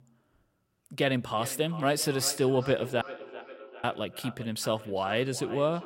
Getting past him, right? So there's still a bit of that, like keeping himself wide, as it were.